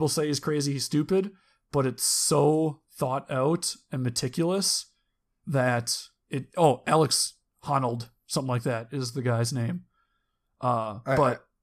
say he's crazy, he's stupid, but it's so thought out and meticulous that it. Oh, Alex Honnold, something like that is the guy's name. Uh, but